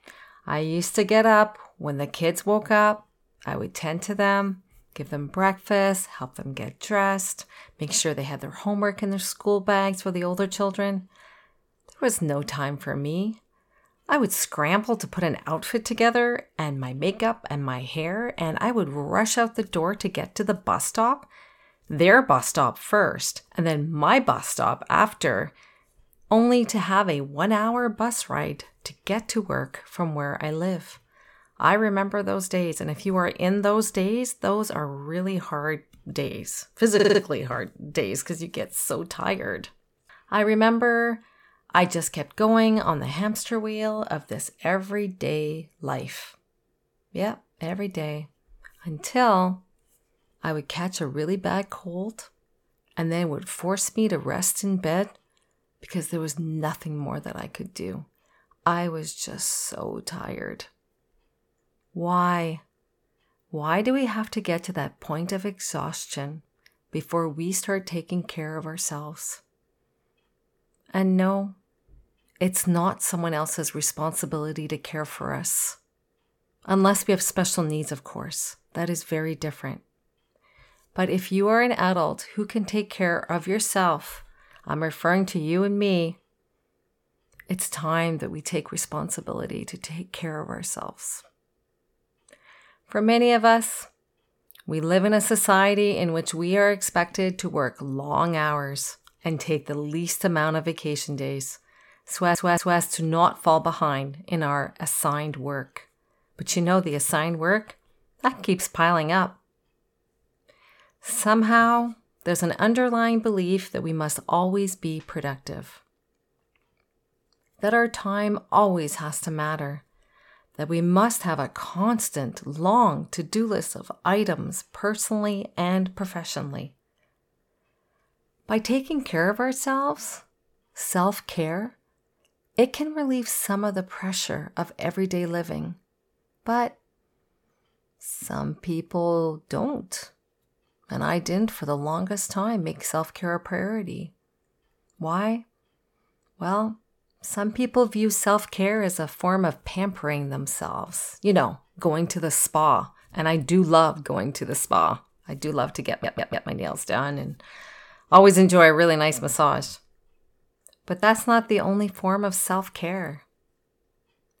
I used to get up when the kids woke up, I would tend to them, give them breakfast, help them get dressed, make sure they had their homework in their school bags for the older children. Was no time for me. I would scramble to put an outfit together and my makeup and my hair, and I would rush out the door to get to the bus stop, their bus stop first, and then my bus stop after, only to have a one hour bus ride to get to work from where I live. I remember those days, and if you are in those days, those are really hard days, physically hard days, because you get so tired. I remember i just kept going on the hamster wheel of this everyday life yep every day until i would catch a really bad cold and then would force me to rest in bed because there was nothing more that i could do i was just so tired why why do we have to get to that point of exhaustion before we start taking care of ourselves and no, it's not someone else's responsibility to care for us. Unless we have special needs, of course, that is very different. But if you are an adult who can take care of yourself, I'm referring to you and me, it's time that we take responsibility to take care of ourselves. For many of us, we live in a society in which we are expected to work long hours and take the least amount of vacation days so as to not fall behind in our assigned work but you know the assigned work that keeps piling up. somehow there's an underlying belief that we must always be productive that our time always has to matter that we must have a constant long to-do list of items personally and professionally by taking care of ourselves self care it can relieve some of the pressure of everyday living but some people don't and i didn't for the longest time make self care a priority why well some people view self care as a form of pampering themselves you know going to the spa and i do love going to the spa i do love to get my nails done and Always enjoy a really nice massage. But that's not the only form of self care.